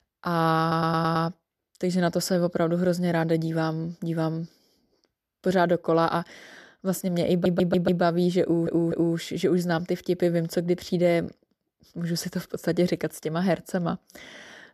A takže na to se opravdu hrozně ráda dívám, dívám pořád dokola a vlastně mě i baví, že už, že už znám ty vtipy, vím, co kdy přijde, můžu si to v podstatě říkat s těma hercema,